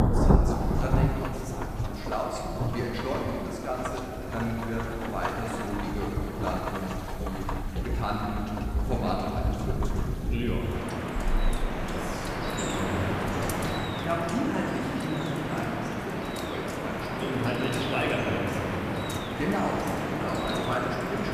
und da denke ich ist es einfach am schlausten wir entschleunigen das Ganze damit wir weiter so die ge- geplanten die bekannten Formate weiterführen können ja das klingt doch nach einem guten Plan genau aber inhaltlich inhaltlich bleiben wir uns natürlich treu also weiter Spiele- inhaltlich steigern oder? wir uns natürlich noch Genau, genau. Also weiter